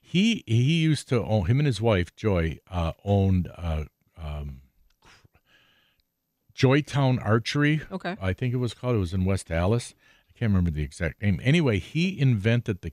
He he used to own him and his wife Joy uh, owned uh um, Joytown Archery. Okay, I think it was called. It was in West Dallas. I can't remember the exact name. Anyway, he invented the